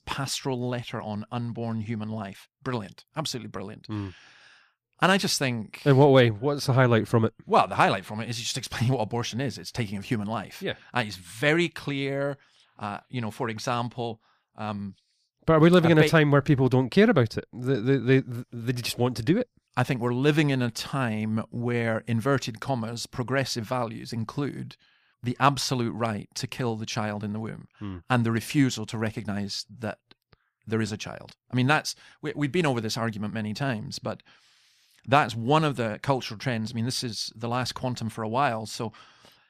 pastoral letter on unborn human life. Brilliant. Absolutely brilliant. Mm. And I just think. In what way? What's the highlight from it? Well, the highlight from it is you just explaining what abortion is it's taking of human life. Yeah. Uh, it's very clear. Uh, you know, for example, um, but are we living I in a time where people don't care about it? They, they, they, they just want to do it. I think we're living in a time where, inverted commas, progressive values include the absolute right to kill the child in the womb hmm. and the refusal to recognize that there is a child. I mean, that's we, we've been over this argument many times, but that's one of the cultural trends. I mean, this is the last quantum for a while. So